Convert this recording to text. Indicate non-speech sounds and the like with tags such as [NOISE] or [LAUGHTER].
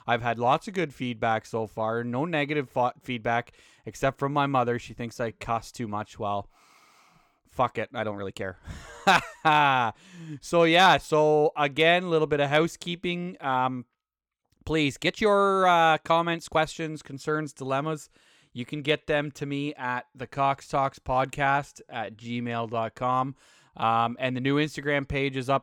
i've had lots of good feedback so far no negative thought, feedback except from my mother she thinks i cost too much well fuck it i don't really care [LAUGHS] so yeah so again a little bit of housekeeping um, please get your uh, comments, questions, concerns, dilemmas. you can get them to me at the Cox at gmail.com um, and the new Instagram page is